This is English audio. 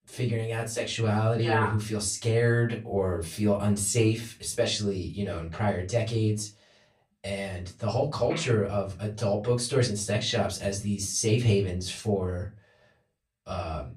figuring out sexuality yeah. or who feel scared or feel unsafe, especially you know in prior decades, and the whole culture of adult bookstores and sex shops as these safe havens for, um.